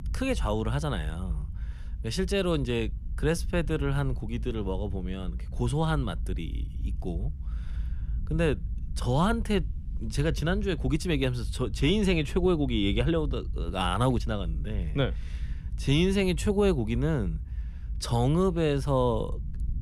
크게 좌우를 하잖아요 실제로 이제 그래스 패드를 한 고기들을 먹어보면 고소한 맛들이 있고 근데 저한테 제가 지난주에 고깃집 얘기하면서 저제 인생의 최고의 고기 얘기하려고 안 하고 지나갔는데 네. 제 인생의 최고의 고기는 정읍에서